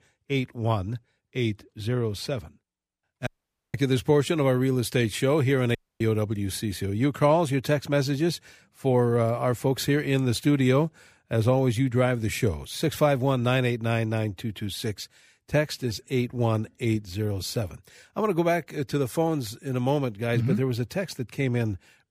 And back to this portion of our real estate show here on A three O W C C O. You calls your text messages for uh, our folks here in the studio. As always, you drive the show six five one nine eight nine nine two two six. Text is eight one eight zero seven. I eight zero seven. to go back to the phones in a moment, guys. Mm-hmm. But there was a text that came in